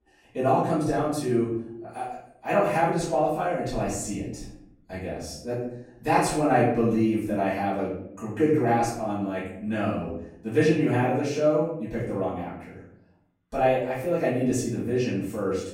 it all comes down to uh, I don't have a disqualifier until I see it. I guess that—that's when I believe that I have a good grasp on like no the vision you had of the show, you picked the wrong actor. But I, I feel like I need to see the vision first